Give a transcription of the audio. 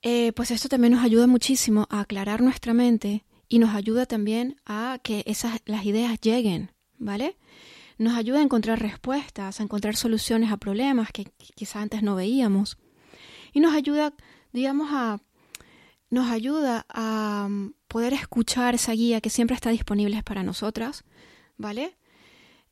eh, pues esto también nos ayuda muchísimo a aclarar nuestra mente y nos ayuda también a que esas, las ideas lleguen, ¿vale? Nos ayuda a encontrar respuestas, a encontrar soluciones a problemas que, que quizás antes no veíamos. Y nos ayuda, digamos, a, nos ayuda a poder escuchar esa guía que siempre está disponible para nosotras, ¿vale?